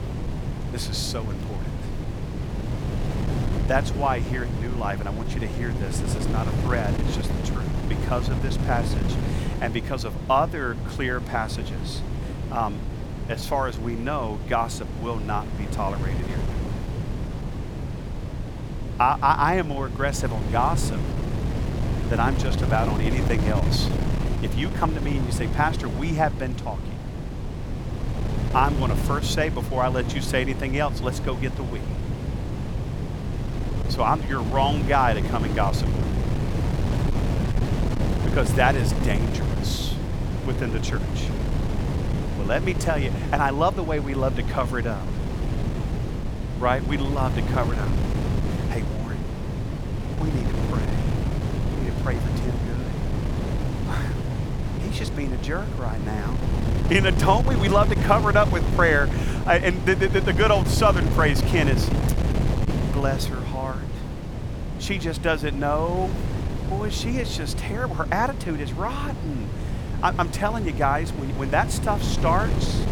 this is so important. That's why here at New Life, and I want you to hear this this is not a threat, it's just the truth. Because of this passage and because of other clear passages, um, as far as we know, gossip will not be tolerated here at New Life. I, I am more aggressive on gossip than I'm just about on anything else. If you come to me and you say, Pastor, we have been talking, I'm going to first say, before I let you say anything else, let's go get the we. So I'm your wrong guy to come and gossip with. Because that is dangerous within the church. Well, let me tell you, and I love the way we love to cover it up, right? We love to cover it up. Hey Warren, we need to pray. We need to pray for Tim. Good, he's just being a jerk right now. You know, don't we? We love to cover it up with prayer. Uh, and the, the, the good old Southern phrase, Ken is, "Bless her heart." She just doesn't know. Boy, she is just terrible. Her attitude is rotten. I, I'm telling you guys, when when that stuff starts,